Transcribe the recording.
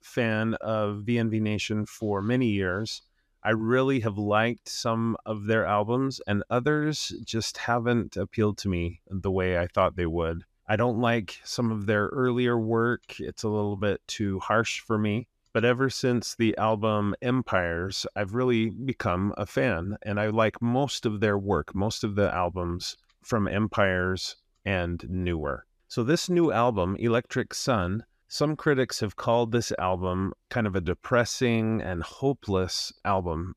fan of VNV Nation for many years. I really have liked some of their albums and others just haven't appealed to me the way I thought they would. I don't like some of their earlier work. It's a little bit too harsh for me. But ever since the album Empires, I've really become a fan and I like most of their work, most of the albums from Empires and newer. So, this new album, Electric Sun, some critics have called this album kind of a depressing and hopeless album.